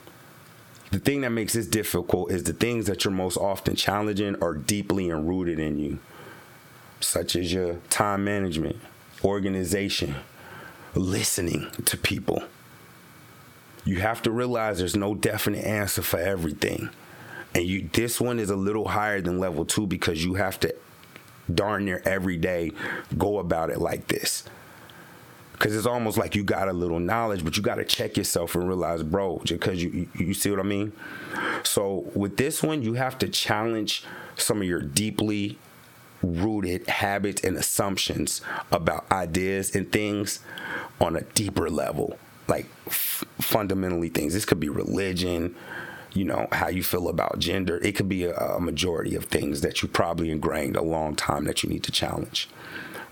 the thing that makes this difficult is the things that you're most often challenging are deeply rooted in you. Such as your time management, organization, listening to people. You have to realize there's no definite answer for everything. And you this one is a little higher than level two because you have to darn near every day, go about it like this. Because it's almost like you got a little knowledge, but you got to check yourself and realize, bro, because you, you see what I mean? So with this one, you have to challenge some of your deeply. Rooted habits and assumptions about ideas and things on a deeper level, like f- fundamentally things. This could be religion, you know, how you feel about gender. It could be a, a majority of things that you probably ingrained a long time that you need to challenge,